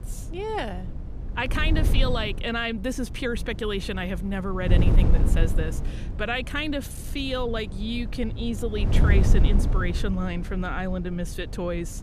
Yeah, I kind of feel like, and i this is pure speculation. I have never read anything that says this, but I kind of feel like you can easily trace an inspiration line from the Island of Misfit Toys